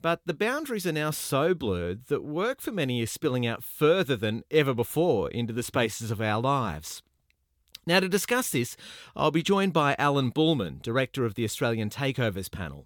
but the boundaries are now so blurred that work for many is spilling out further than ever before into the spaces of our lives. Now, to discuss this, I'll be joined by Alan Bullman, Director of the Australian Takeovers Panel.